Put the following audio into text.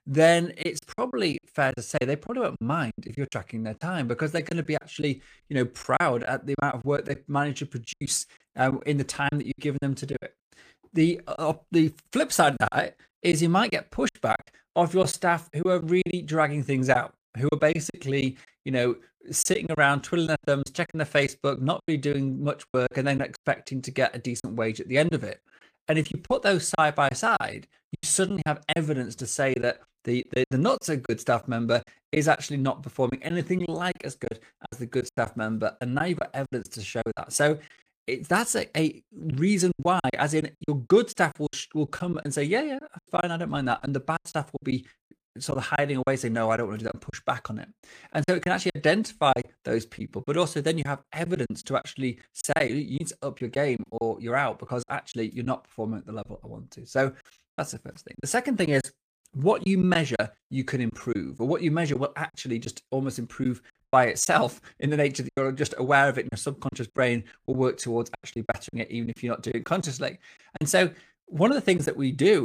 then it's probably fair to say they probably won't mind if you're tracking their time because they're going to be actually you know proud at the amount of work they've managed to produce uh, in the time that you've given them to do it the, uh, the flip side of that is you might get pushback of your staff who are really dragging things out Who are basically, you know, sitting around twiddling their thumbs, checking their Facebook, not really doing much work, and then expecting to get a decent wage at the end of it. And if you put those side by side, you suddenly have evidence to say that the the the not so good staff member is actually not performing anything like as good as the good staff member. And now you've got evidence to show that. So, it's that's a, a reason why, as in, your good staff will will come and say, yeah, yeah, that's fine, I don't mind that. And the bad staff will be sort of hiding away say no i don't want to do that and push back on it and so it can actually identify those people but also then you have evidence to actually say you need to up your game or you're out because actually you're not performing at the level i want to so that's the first thing the second thing is what you measure you can improve or what you measure will actually just almost improve by itself in the nature that you're just aware of it and your subconscious brain will work towards actually bettering it even if you're not doing it consciously and so one of the things that we do